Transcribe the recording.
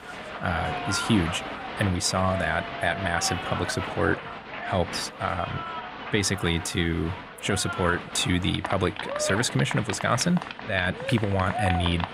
uh, is huge and we saw that that massive public support helped um, basically to Show support to the Public Service Commission of Wisconsin that people want and need